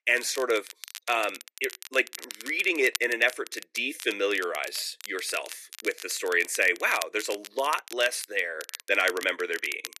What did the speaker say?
and sort of, um, it, like reading it in an effort to defamiliarize yourself with the story and say, wow, there's a lot less there than I remember there being.